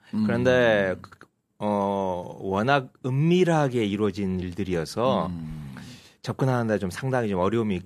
그런데, 어, 워낙 은밀하게 이루어진 일들이어서 음. 접근하는데 좀 상당히 좀 어려움이